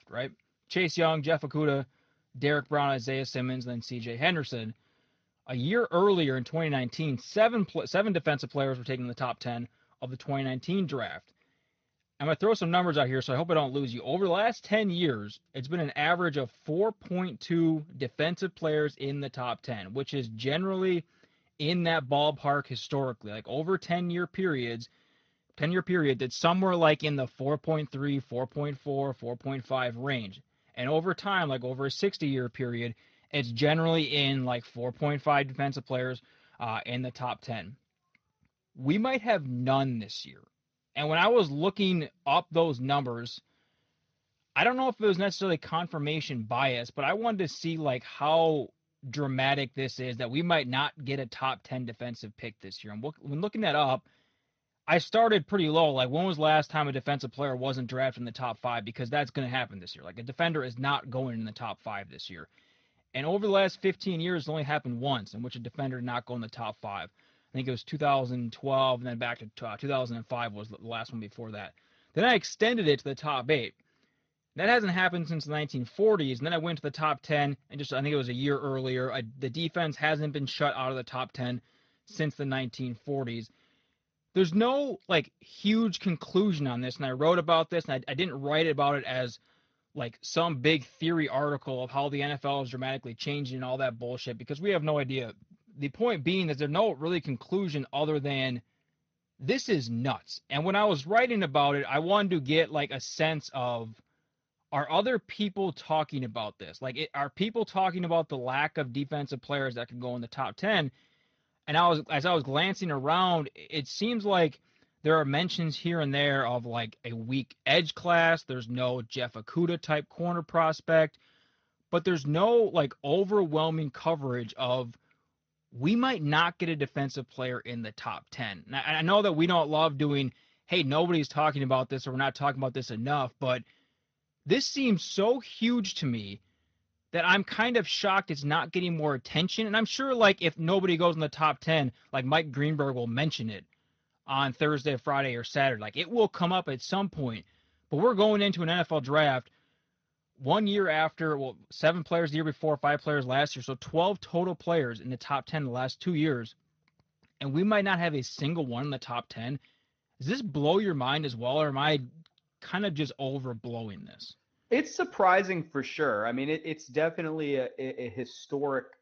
right? Chase Young, Jeff Okuda, Derek Brown, Isaiah Simmons, and then CJ Henderson. A year earlier in 2019, seven, seven defensive players were taken in the top 10. Of the 2019 draft. I'm going to throw some numbers out here so I hope I don't lose you. Over the last 10 years, it's been an average of 4.2 defensive players in the top 10, which is generally in that ballpark historically. Like over 10 year periods, 10 year period, that's somewhere like in the 4.3, 4.4, 4.5 range. And over time, like over a 60 year period, it's generally in like 4.5 defensive players uh, in the top 10 we might have none this year and when i was looking up those numbers i don't know if it was necessarily confirmation bias but i wanted to see like how dramatic this is that we might not get a top 10 defensive pick this year and when looking that up i started pretty low like when was the last time a defensive player wasn't drafted in the top 5 because that's going to happen this year like a defender is not going in the top 5 this year and over the last 15 years it's only happened once in which a defender did not go in the top 5 I think it was 2012, and then back to uh, 2005 was the last one before that. Then I extended it to the top eight. That hasn't happened since the 1940s. And then I went to the top ten, and just I think it was a year earlier. I, the defense hasn't been shut out of the top ten since the 1940s. There's no like huge conclusion on this, and I wrote about this, and I, I didn't write about it as like some big theory article of how the NFL is dramatically changing and all that bullshit because we have no idea. The point being is there's no really conclusion other than this is nuts. And when I was writing about it, I wanted to get like a sense of are other people talking about this? Like, it, are people talking about the lack of defensive players that can go in the top ten? And I was as I was glancing around, it seems like there are mentions here and there of like a weak edge class. There's no Jeff Akuta type corner prospect, but there's no like overwhelming coverage of we might not get a defensive player in the top 10 now, I know that we don't love doing hey nobody's talking about this or we're not talking about this enough but this seems so huge to me that I'm kind of shocked it's not getting more attention and I'm sure like if nobody goes in the top 10 like Mike Greenberg will mention it on Thursday Friday or Saturday like it will come up at some point but we're going into an NFL draft. One year after, well, seven players the year before, five players last year. So 12 total players in the top 10 in the last two years. And we might not have a single one in the top 10. Does this blow your mind as well? Or am I kind of just overblowing this? It's surprising for sure. I mean, it, it's definitely a, a historic